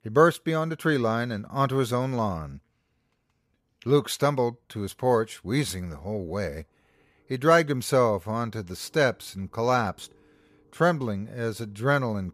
he burst beyond a tree line and onto his own lawn. Luke stumbled to his porch, wheezing the whole way. He dragged himself onto the steps and collapsed, trembling as adrenaline